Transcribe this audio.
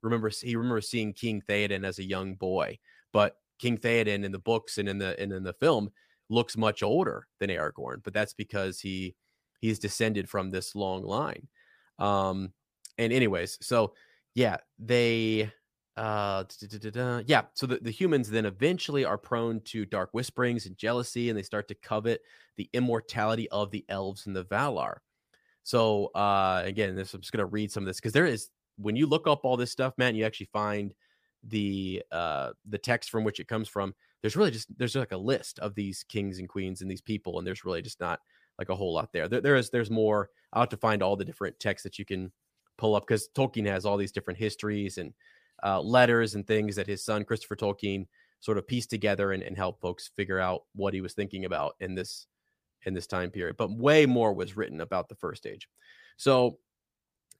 Remember, he remembers seeing King Théoden as a young boy, but King Théoden in the books and in the, and in the film looks much older than Aragorn, but that's because he, he's descended from this long line. Um And anyways, so yeah, they, uh da-da-da-da. yeah. So the, the humans then eventually are prone to dark whisperings and jealousy, and they start to covet the immortality of the elves and the Valar. So uh again, this, I'm just going to read some of this because there is, when you look up all this stuff, man, you actually find the uh, the text from which it comes from. There's really just there's just like a list of these kings and queens and these people, and there's really just not like a whole lot there. There, there is there's more. out to find all the different texts that you can pull up because Tolkien has all these different histories and uh, letters and things that his son Christopher Tolkien sort of pieced together and, and helped folks figure out what he was thinking about in this in this time period. But way more was written about the first age, so.